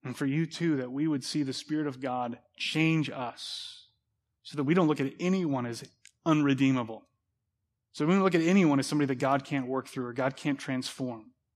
and for you too that we would see the Spirit of God change us so that we don't look at anyone as unredeemable. So we don't look at anyone as somebody that God can't work through or God can't transform